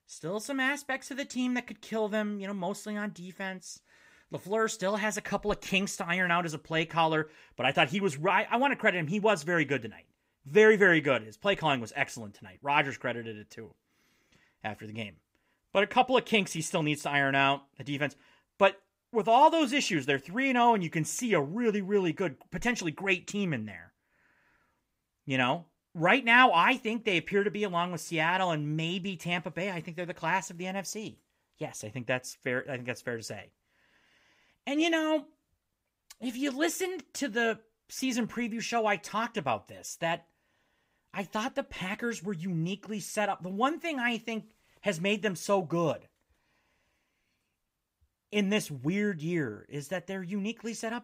Still some aspects of the team that could kill them, you know, mostly on defense. LaFleur still has a couple of kinks to iron out as a play caller, but I thought he was right- I want to credit him. He was very good tonight. Very, very good. His play calling was excellent tonight. Rogers credited it too after the game. But a couple of kinks he still needs to iron out the defense. With all those issues, they're three and zero, and you can see a really, really good, potentially great team in there. You know, right now, I think they appear to be along with Seattle and maybe Tampa Bay. I think they're the class of the NFC. Yes, I think that's fair. I think that's fair to say. And you know, if you listened to the season preview show, I talked about this that I thought the Packers were uniquely set up. The one thing I think has made them so good. In this weird year, is that they're uniquely set up